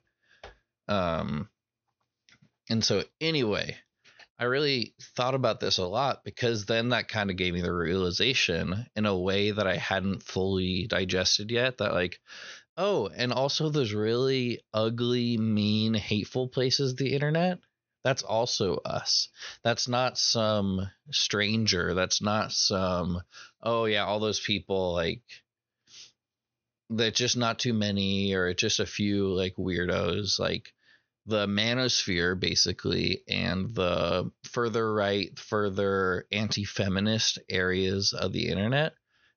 Um, and so, anyway. I really thought about this a lot because then that kind of gave me the realization in a way that I hadn't fully digested yet. That like, oh, and also those really ugly, mean, hateful places the internet, that's also us. That's not some stranger. That's not some, oh yeah, all those people like that just not too many, or it's just a few like weirdos, like the manosphere, basically, and the further right, further anti-feminist areas of the internet,